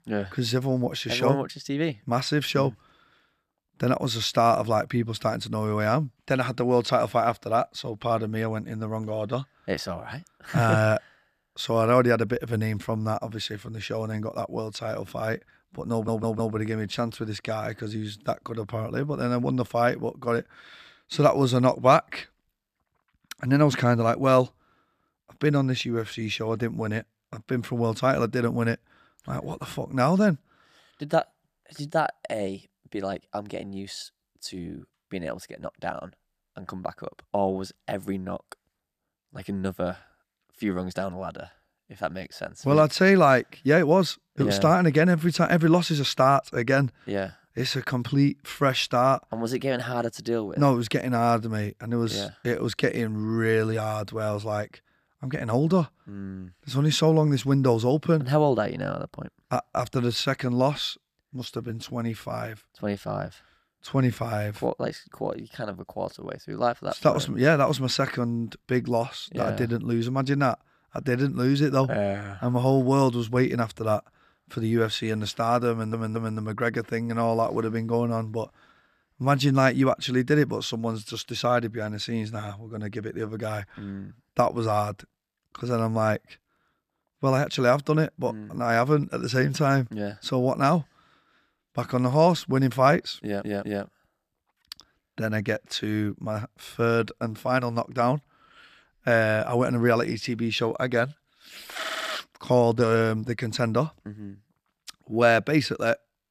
Because everyone watched the show. Everyone watched T V Massive show. Yeah. Then that was the start of like people starting to know who I am. Then I had the world title fight after that, so pardon me, I went in the wrong order. It's alright. uh, so I'd already had a bit of a name from that, obviously, from the show, and then got that world title fight, but nobody gave me a chance with this guy because he was that good apparently, but then I won the fight, but got it. So that was a knockback. And then I was kinda like, Well, I've been on this UFC show, I didn't win it. I've been for world title, I didn't win it. I'm like, what the fuck now then? Did that did that A be like, I'm getting used to being able to get knocked down and come back up? Or was every knock like another few rungs down the ladder, if that makes sense. Well, I'd say like, yeah, it was. It yeah. was starting again every time. Every loss is a start again. Yeah, it's a complete fresh start. And was it getting harder to deal with? No, it was getting hard, mate. And it was, yeah. it was getting really hard. Where I was like, I'm getting older. Mm. It's only so long this window's open. And how old are you now at that point? After the second loss, must have been 25. 25. Twenty-five, what, like quite kind of a quarter way through life. That so was, yeah, that was my second big loss that yeah. I didn't lose. Imagine that I didn't lose it though, and the whole world was waiting after that for the UFC and the stardom and the McGregor thing and all that would have been going on. But imagine like you actually did it, but someone's just decided behind the scenes now nah, we're going to give it the other guy. Mm. That was hard because then I'm like, well, I actually have done it, but mm. I haven't at the same time. yeah. So what now? Back on the horse, winning fights. Yeah. Then I get to my third and final knockdown. Uh, I went on a reality TV show again called um, The Contender, mm-hmm. where basically